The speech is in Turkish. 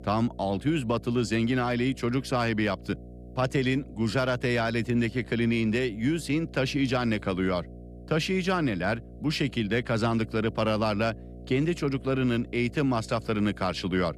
tam 600 Batılı zengin aileyi çocuk sahibi yaptı. Patel'in Gujarat eyaletindeki kliniğinde 100 Hint taşıyıcı anne kalıyor. Taşıyıcı anneler bu şekilde kazandıkları paralarla kendi çocuklarının eğitim masraflarını karşılıyor.